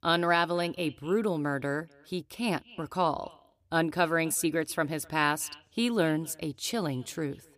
unraveling a brutal murder he can't recall. Uncovering secrets from his past, he learns a chilling truth.